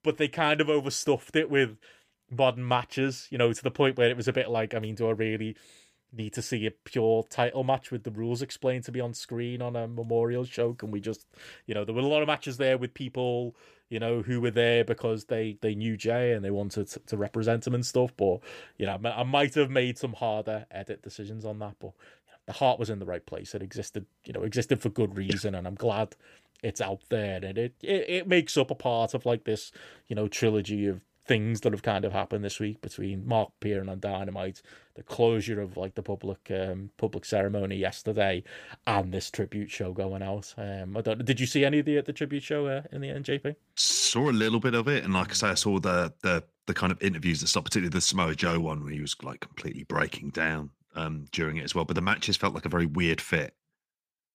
But they kind of overstuffed it with modern matches, you know, to the point where it was a bit like, I mean, do I really need to see a pure title match with the rules explained to be on screen on a memorial show? Can we just... You know, there were a lot of matches there with people you know who were there because they they knew jay and they wanted to, to represent him and stuff but you know i might have made some harder edit decisions on that but you know, the heart was in the right place it existed you know existed for good reason yeah. and i'm glad it's out there and it, it it makes up a part of like this you know trilogy of Things that have kind of happened this week between Mark Pier and Dynamite, the closure of like the public um, public ceremony yesterday, and this tribute show going out. Um, I don't. Did you see any of the the tribute show uh, in the NJP? Saw a little bit of it, and like I say, I saw the the the kind of interviews. that up, particularly the Samoa Joe one, where he was like completely breaking down. Um, during it as well, but the matches felt like a very weird fit.